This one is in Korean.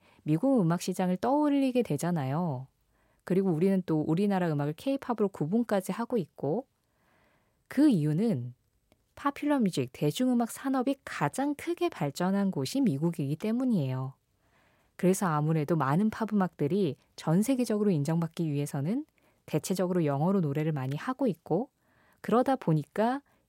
미국 음악 시장을 떠올리게 되잖아요. 그리고 우리는 또 우리나라 음악을 케이팝으로 구분까지 하고 있고. 그 이유는 팝퓰러 뮤직, 대중 음악 산업이 가장 크게 발전한 곳이 미국이기 때문이에요. 그래서 아무래도 많은 팝 음악들이 전 세계적으로 인정받기 위해서는 대체적으로 영어로 노래를 많이 하고 있고 그러다 보니까